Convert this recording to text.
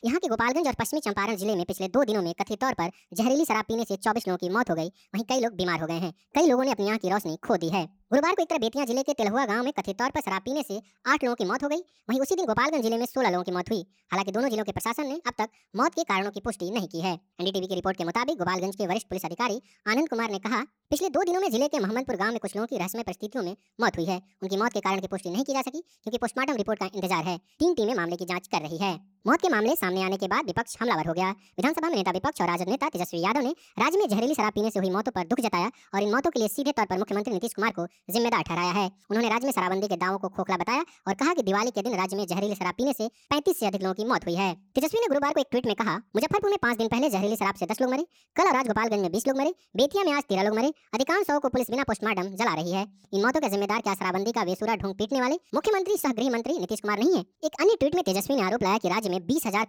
यहां के गोपालगंज और पश्चिमी चंपारण जिले में पिछले दो दिनों में कथित तौर पर जहरीली शराब पीने से 24 लोगों की मौत हो गई वहीं कई लोग बीमार हो गए हैं कई लोगों ने अपनी आँख की रोशनी खो दी है गुरुवार को एक तरह बेतिया जिले के तेलहुआ गाँव में कथित तौर पर शराब पीने से आठ लोगों की मौत हो गई वहीं उसी दिन गोपालगंज जिले में सोलह लोगों की मौत हुई हालांकि दोनों जिलों के प्रशासन ने अब तक मौत के कारणों की पुष्टि नहीं की है एनडीटीवी की रिपोर्ट के मुताबिक गोपालगंज के वरिष्ठ पुलिस अधिकारी आनंद कुमार ने कहा पिछले दो दिनों में जिले के मोहम्मदपुर गांव में कुछ लोगों की रहस्यमय परिस्थितियों में मौत हुई है उनकी मौत के कारण की पुष्टि नहीं की जा सकी क्योंकि पोस्टमार्टम रिपोर्ट का इंतजार है तीन टीमें मामले की जाँच कर रही है मौत के मामले सामने आने के बाद विपक्ष हमलावर हो गया विधानसभा में नेता विपक्ष और राजद नेता तेजस्वी यादव ने राज्य में जहरीली शराब पीने से हुई मौतों पर दुख जताया और इन मौतों के लिए सीधे तौर पर मुख्यमंत्री नीतीश कुमार को जिम्मेदार ठहराया है उन्होंने राज्य में शराबबंदी के दावों को खोखला बताया और कहा कि दिवाली के दिन राज्य में जहरीली शराब पीने से पैंतीस से अधिक लोगों की मौत हुई है तेजस्वी ने गुरुवार को एक ट्वीट में कहा मुजफ्फरपुर में पाँच दिन पहले जहरीली शराब से दस लोग मरे कल और राजगोपालगंज में बीस लोग मरे बेतिया में आज तेरह लोग मरे अधिकांश शवों को पुलिस बिना पोस्टमार्टम जला रही है इन मौतों के जिम्मेदार क्या शराबबंदी का वेसूरा ढोंग पीटने वाले मुख्यमंत्री सह गृह मंत्री नीतीश कुमार नहीं है एक अन्य ट्वीट में तेजस्वी ने आरोप लगाया कि राज्य में बीस हजार